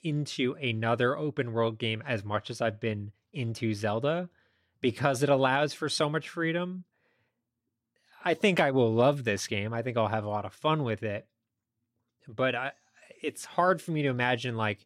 into another open world game as much as I've been into Zelda because it allows for so much freedom. I think I will love this game, I think I'll have a lot of fun with it. But I, it's hard for me to imagine like